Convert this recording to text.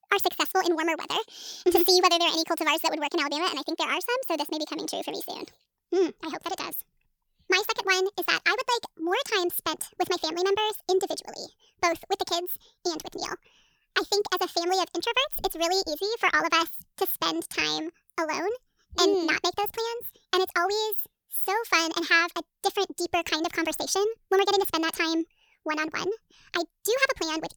Are successful in warmer weather mm-hmm. to see whether there are any cultivars that would work in Alabama. And I think there are some. So this may be coming true for me soon. Mm, I hope that it does. My second one is that I would like more time spent with my family members individually, both with the kids and with Neil. I think as a family of introverts, it's really easy for all of us to spend time alone. And mm. not make those plans. And it's always so fun and have a different, deeper kind of conversation when we're getting to spend that time one on one. I do have a plan with